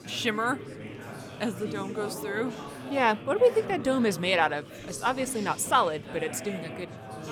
shimmer as the dome goes through yeah what do we think that dome is made out of it's obviously not solid but it's doing a good